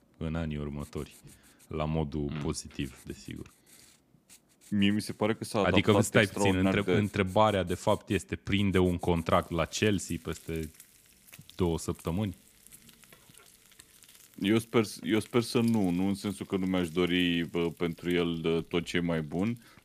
în anii următori, la modul mm. pozitiv, desigur. Mie mi se pare că s-a Adică, vă puțin, de... întrebarea de fapt este prinde un contract la Chelsea peste două săptămâni? Eu sper, eu sper să nu, nu în sensul că nu mi-aș dori pentru el tot ce e mai bun.